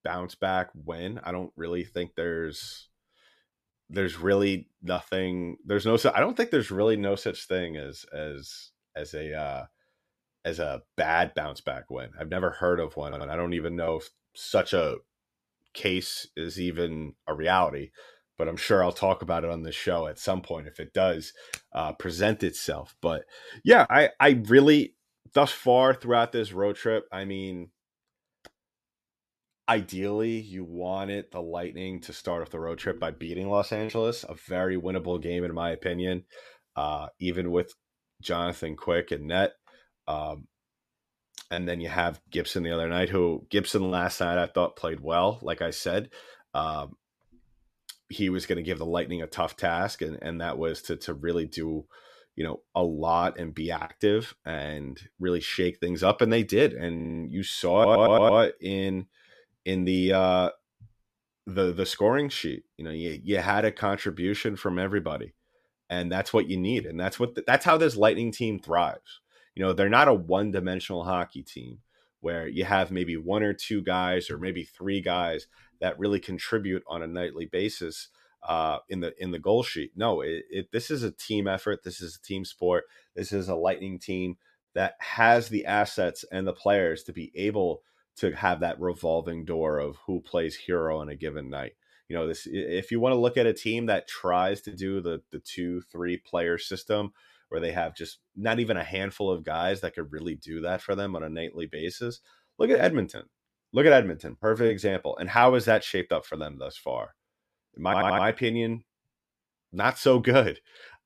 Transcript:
bounce back win i don't really think there's there's really nothing there's no i don't think there's really no such thing as as as a uh as a bad bounce back win i've never heard of one i don't even know if such a case is even a reality but i'm sure i'll talk about it on this show at some point if it does uh, present itself but yeah i i really thus far throughout this road trip i mean ideally you wanted the lightning to start off the road trip by beating los angeles a very winnable game in my opinion uh, even with jonathan quick and net um and then you have Gibson the other night, who Gibson last night I thought played well, like I said, um, he was gonna give the lightning a tough task and and that was to to really do you know a lot and be active and really shake things up. and they did. And you saw it in in the uh, the the scoring sheet. you know you, you had a contribution from everybody. and that's what you need. and that's what the, that's how this lightning team thrives. You know, they're not a one-dimensional hockey team. Where you have maybe one or two guys, or maybe three guys that really contribute on a nightly basis, uh, in the in the goal sheet. No, it, it, this is a team effort. This is a team sport. This is a lightning team that has the assets and the players to be able to have that revolving door of who plays hero on a given night. You know, this if you want to look at a team that tries to do the, the two three player system. Where they have just not even a handful of guys that could really do that for them on a nightly basis. Look at Edmonton. Look at Edmonton. Perfect example. And how is that shaped up for them thus far? In my opinion, not so good.